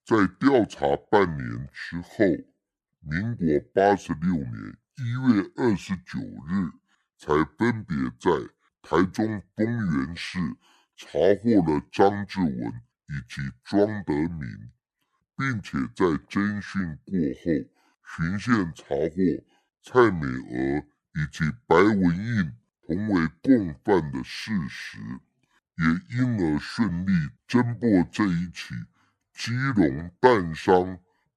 在调查半年之后，民国八十六年一月二十九日。才分别在台中丰原市查获了张志文以及庄德明，并且在侦讯过后循线查获蔡美娥以及白文印同为共犯的事实，也因而顺利侦破这一起基隆弹伤